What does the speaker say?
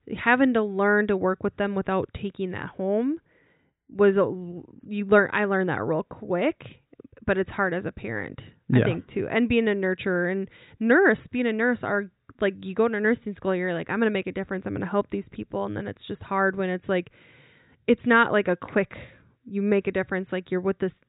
having to learn to work with them without taking that home was. A, you learn. I learned that real quick but it's hard as a parent i yeah. think too and being a nurturer and nurse being a nurse are like you go to nursing school you're like i'm going to make a difference i'm going to help these people and then it's just hard when it's like it's not like a quick you make a difference like you're with these